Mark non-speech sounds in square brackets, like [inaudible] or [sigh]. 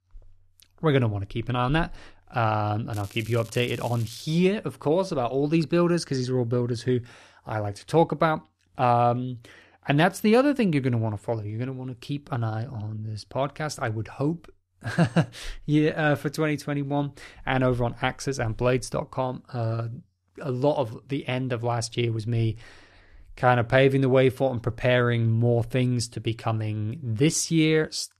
we're going to want to keep an eye on that um, and I'll keep you updated on here of course about all these builders because these are all builders who I like to talk about um and that's the other thing you're going to want to follow. You're going to want to keep an eye on this podcast. I would hope, [laughs] yeah, uh, for 2021 and over on accessandblades.com. and Blades.com. Uh, a lot of the end of last year was me kind of paving the way for and preparing more things to be coming this year.